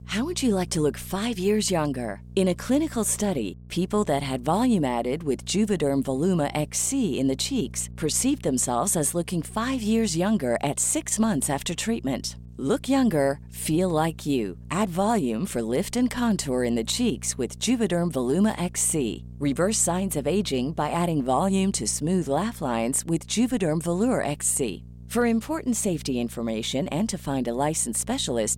How would you like to look 5 years younger? In a clinical study, people that had volume added with Juvederm Voluma XC in the cheeks perceived themselves as looking 5 years younger at 6 months after treatment. Look younger, feel like you. Add volume for lift and contour in the cheeks with Juvederm Voluma XC. Reverse signs of aging by adding volume to smooth laugh lines with Juvederm Volure XC. For important safety information and to find a licensed specialist,